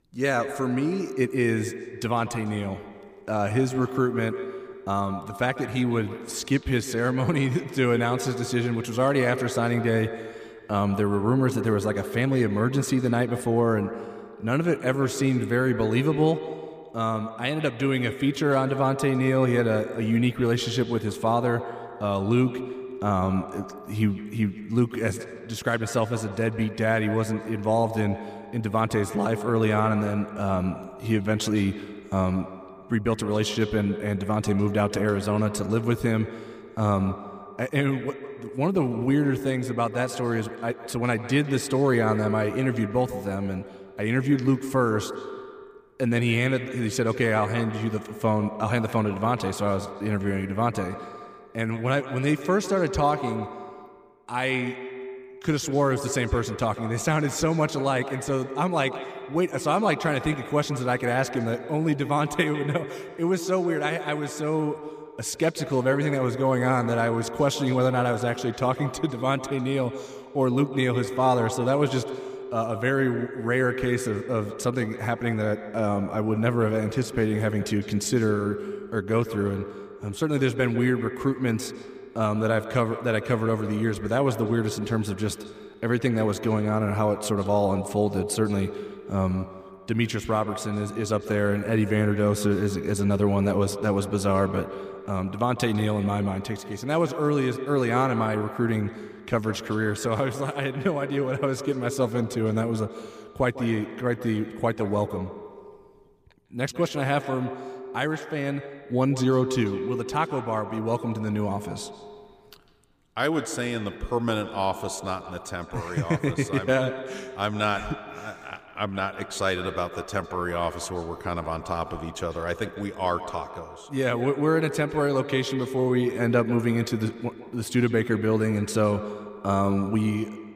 Yeah, for me, it is Devontae Neal. Uh, his recruitment, um, the fact that he would skip his ceremony to announce his decision, which was already after signing day. Um, there were rumors that there was like a family emergency the night before. And None of it ever seemed very believable. Um, I ended up doing a feature on Devonte Neal. He had a, a unique relationship with his father, uh, Luke. Um, it, he he Luke has described himself as a deadbeat dad. He wasn't involved in in Devonte's life early on, and then um, he eventually um, rebuilt a relationship. and, and Devonte moved out to Arizona to live with him. Um, and wh- one of the weirder things about that story is, I so when I did the story on them, I interviewed both of them and. I interviewed Luke first, and then he handed. He said, "Okay, I'll hand you the phone. I'll hand the phone to Devante." So I was interviewing Devante, and when I when they first started talking, I could have swore it was the same person talking. They sounded so much alike, and so I'm like, "Wait!" So I'm like trying to think of questions that I could ask him that only Devante would know. It was so weird. I, I was so skeptical of everything that was going on that I was questioning whether or not I was actually talking to Devante Neal or Luke Neal, his father. So that was just. Uh, a very rare case of, of something happening that um, I would never have anticipated having to consider or, or go through. And um, certainly there's been weird recruitments um, that I've covered that I covered over the years, but that was the weirdest in terms of just everything that was going on and how it sort of all unfolded. Certainly, um, Demetrius Robertson is, is up there, and Eddie Vanderdoes is is another one that was that was bizarre. But um, Devonte Neal, in my mind, takes the case, and that was early early on in my recruiting coverage career. So I was I had no idea what I was getting myself into, and that was a quite the quite the quite the welcome. Next question I have from Irish fan one zero two: Will the taco bar be welcomed in the new office? I would say in the permanent office, not in the temporary office. yeah. I mean, I'm not. I, I'm not excited about the temporary office where we're kind of on top of each other. I think we are tacos. Yeah, we're in a temporary location before we end up moving into the, the Studebaker building, and so um, we